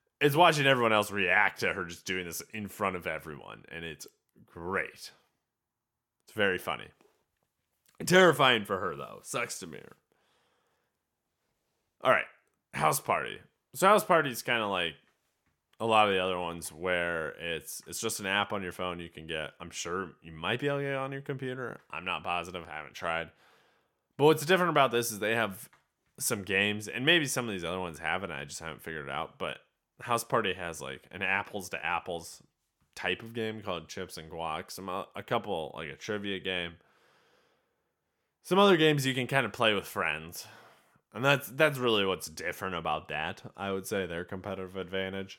it's watching everyone else react to her just doing this in front of everyone and it's Great, it's very funny. Terrifying for her though. Sucks to me. All right, House Party. So House Party is kind of like a lot of the other ones where it's it's just an app on your phone you can get. I'm sure you might be able to get on your computer. I'm not positive. I Haven't tried. But what's different about this is they have some games, and maybe some of these other ones have not I just haven't figured it out. But House Party has like an apples to apples type of game called chips and guac some a couple like a trivia game some other games you can kind of play with friends and that's that's really what's different about that i would say their competitive advantage